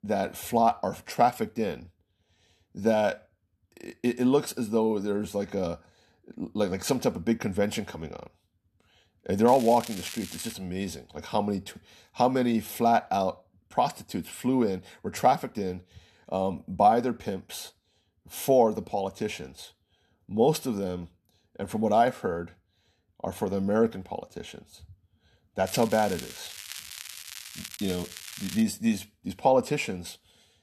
That flat are trafficked in. That it, it looks as though there's like a like like some type of big convention coming on, and they're all walking the streets. It's just amazing. Like how many how many flat out prostitutes flew in, were trafficked in um, by their pimps for the politicians. Most of them, and from what I've heard, are for the American politicians. That's how bad it is. You know. These, these these politicians